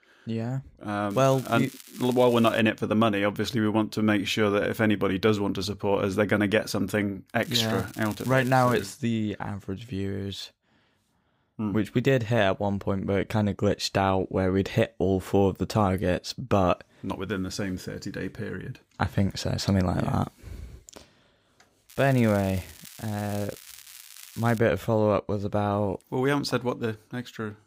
Yeah. Um, well, and you, while we're not in it for the money, obviously, we want to make sure that if anybody does want to support us, they're going to get something extra yeah. out of right it. Right now, so, it's the average viewers, mm. which we did hit at one point, but it kind of glitched out where we'd hit all four of the targets, but not within the same 30 day period. I think so, something like yeah. that. But anyway, uh, my bit of follow up was about Well we haven't said what the extra